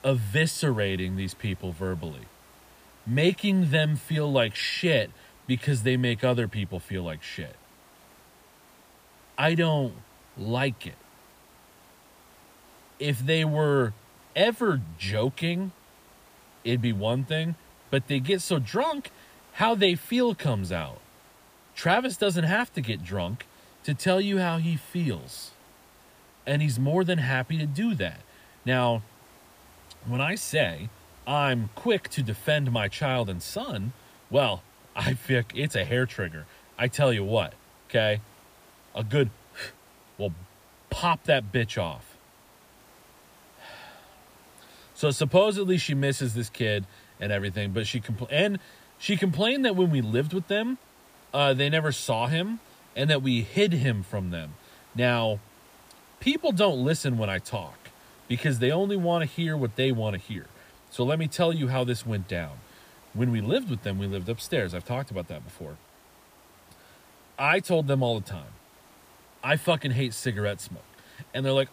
eviscerating these people verbally, making them feel like shit because they make other people feel like shit. I don't like it. If they were ever joking, it'd be one thing, but they get so drunk, how they feel comes out. Travis doesn't have to get drunk to tell you how he feels, and he's more than happy to do that. Now, when I say I'm quick to defend my child and son, well, I think it's a hair trigger. I tell you what, okay, a good well, pop that bitch off. So supposedly she misses this kid and everything, but she compl- and she complained that when we lived with them, uh, they never saw him and that we hid him from them. Now, people don't listen when I talk. Because they only want to hear what they want to hear. So let me tell you how this went down. When we lived with them, we lived upstairs. I've talked about that before. I told them all the time, I fucking hate cigarette smoke. And they're like,